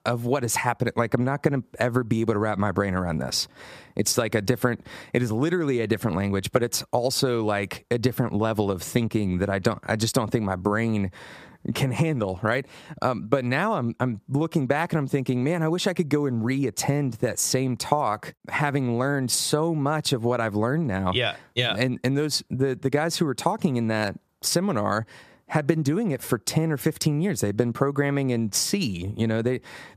of what is happening. Like, I'm not going to ever be able to wrap my brain around this." It's like a different. It is literally a different language, but it's also like a different level of thinking that I don't. I just don't think my brain can handle. Right. Um, but now I'm I'm looking back and I'm thinking, man, I wish I could go and re-attend that same talk, having learned so much of what I've learned now. Yeah, yeah. And and those the the guys who were talking in that seminar had been doing it for ten or fifteen years. they had been programming in C. You know, they